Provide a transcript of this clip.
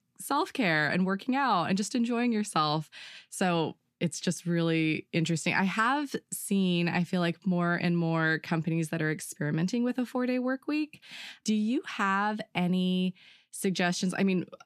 self-care and working out and just enjoying yourself so it's just really interesting. I have seen, I feel like more and more companies that are experimenting with a four day work week. Do you have any suggestions? I mean,